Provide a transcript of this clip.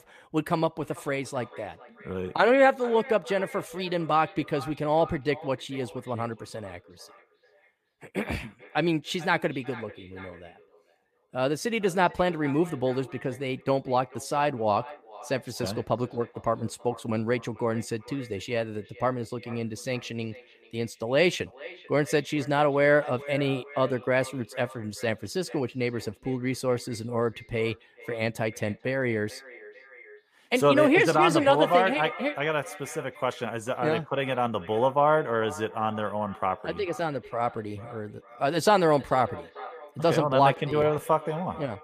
would come up with a phrase like that really? i don't even have to look up jennifer friedenbach because we can all predict what she is with 100% accuracy i mean she's not going to be good looking we know that uh, the city does not plan to remove the boulders because they don't block the sidewalk san francisco okay. public work department spokeswoman rachel gordon said tuesday she added that the department is looking into sanctioning the installation Gordon said she's not aware of any other grassroots effort in San Francisco, which neighbors have pooled resources in order to pay for anti-tent barriers. And so you know, they, here's, here's, here's the another boulevard? thing. I, I got a specific question: is, Are yeah. they putting it on the boulevard, or is it on their own property? I think it's on the property, or the, uh, it's on their own property. It okay, doesn't well, block. They can do whatever the fuck they want. Yeah.